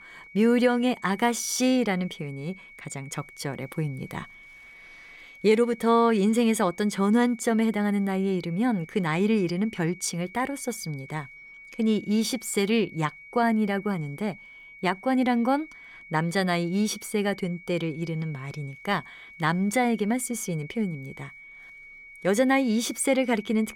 묘령의 아가씨라는 표현이 가장 적절해 보입니다. 예로부터 인생에서 어떤 전환점에 해당하는 나이에 이르면, 그 나이를 이르는 별칭을 따로 썼습니다. 흔히 20세를 약, 약관이라고 하는데 약관이란 건 남자 나이 20세가 된 때를 이르는 말이니까 남자에게만 쓸수 있는 표현입니다. 여자 나이 20세를 가리키는